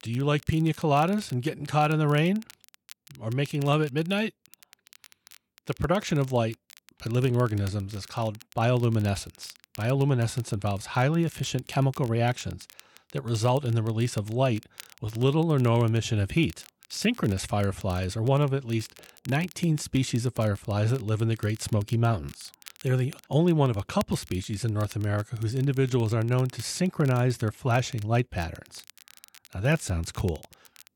Do you like piña coladas and getting caught in the rain or making love at midnight? The production of light by living organisms is called bioluminescence. Bioluminescence involves highly efficient chemical reactions that result in the release of light with little or no emission of heat. Synchronous fireflies are one of at least 19 species of fireflies that live in the Great Smoky Mountains. They're the only one of a couple species in North America whose individuals are known to synchronize their flashing light patterns. Now that sounds cool.